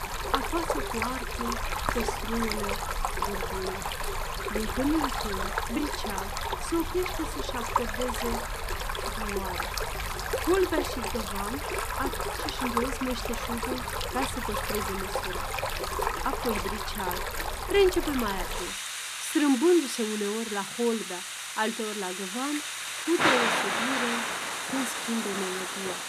apasă cu arcul pe strunele gordonii. Din când în când, Briceag se oprește să-și acordeze vioara. Holbea și Găvan atunci își îndoiesc meșteșugul ca să păstreze măsura. Apoi Briceag reîncepe mai aprins, strâmbându-se uneori la Holbea, alteori la Găvan, cu deosebire când schimbă melodia